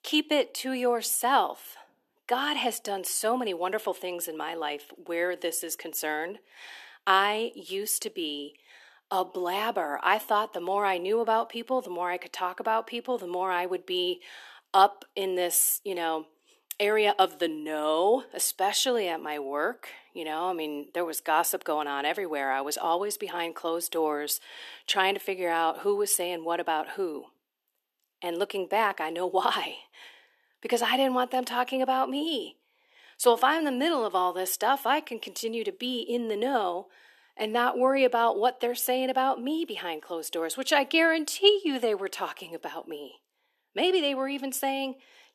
keep it to yourself god has done so many wonderful things in my life where this is concerned i used to be a blabber i thought the more i knew about people the more i could talk about people the more i would be up in this, you know, area of the no, especially at my work, you know? I mean, there was gossip going on everywhere. I was always behind closed doors trying to figure out who was saying what about who. And looking back, I know why. Because I didn't want them talking about me. So if I'm in the middle of all this stuff, I can continue to be in the know and not worry about what they're saying about me behind closed doors, which I guarantee you they were talking about me. Maybe they were even saying,